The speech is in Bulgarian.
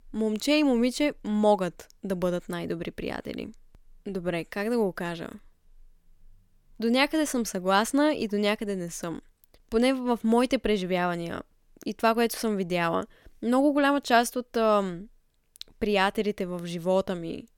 Момче и момиче могат да бъдат най-добри приятели. Добре, как да го кажа? До някъде съм съгласна и до някъде не съм. Поне в моите преживявания и това, което съм видяла, много голяма част от uh, приятелите в живота ми,